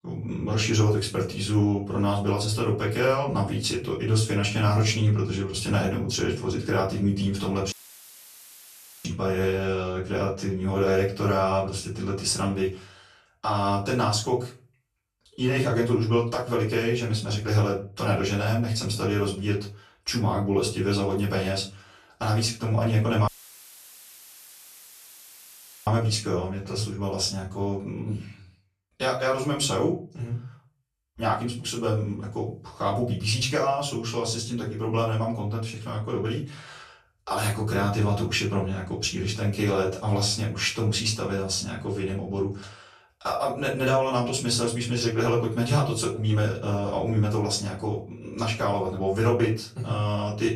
Rozšiřovat expertízu pro nás byla cesta do pekel, navíc je to i dost finančně náročný, protože prostě najednou potřebuješ tvořit kreativní tým, v tomhle případě kreativního direktora, prostě tyhle ty srandy. A ten náskok jiných agentů už byl tak veliký, že my jsme řekli, hele, to nedoženeme, nechcem tady rozbíjet čumák bolestivě za hodně peněz. A navíc k tomu ani jako nemáme blízko, jo. Mě ta služba vlastně jako... Já, já rozumím SEU, mhm. nějakým způsobem jako chápu PPCčka, soušlo asi s tím taký problém, nemám kontent, všechno jako dobrý, ale jako kreativa to už je pro mě jako příliš tenkej let a vlastně už to musí stavit vlastně jako v jiném oboru. A nedávalo nám to smysl, spíš jsme si řekli, hele, pojďme dělat to, co umíme, a umíme to vlastně jako naškálovat nebo vyrobit ty,